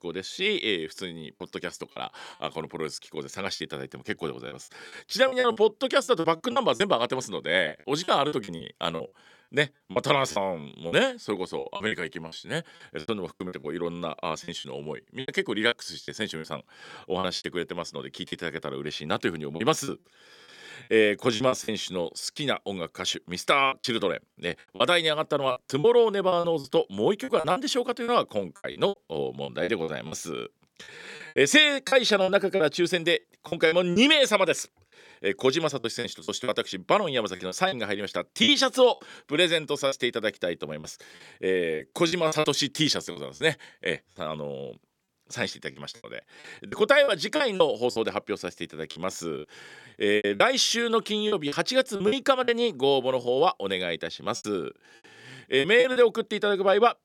構ですし、えー、普通にポッドキャストからあこのプロレス機構で探していただいても結構でございますちなみにあのポッドキャストだとバックナンバー全部上がってますのでお時間ある時にあの。た、ね、な、まあ、さんもねそれこそアメリカ行きますしねえそういうのも含めてこういろんなあ選手の思いみんな結構リラックスして選手の皆さんお話してくれてますので聞いていただけたら嬉しいなというふうに思います、えー、小島選手の好きな音楽歌手 m r ターチル d r e 話題に上がったのは「t o m o r r o w n e v e r n o s ともう一曲は何でしょうかというのが今回の問題でございます、えー、正解者の中から抽選で今回も2名様ですえー、小島聡選手とそして私バロン山崎のサインが入りました T シャツをプレゼントさせていただきたいと思います、えー、小島聡 T シャツことでございますね、えー、あのー、サインしていただきましたのでで答えは次回の放送で発表させていただきます、えー、来週の金曜日8月6日までにご応募の方はお願いいたします、えー、メールで送っていただく場合は